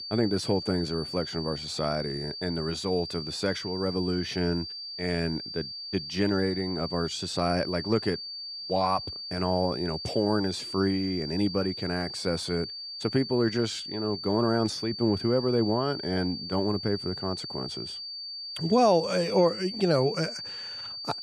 I think this whole thing is a reflection of our society and the result of the sexual revolution and the degenerating of our society. Like, look at WAP and all, you know, porn is free and anybody can access it. So people are just, you know, going around sleeping with whoever they want and don't want to pay for the consequences. Well, or, you know,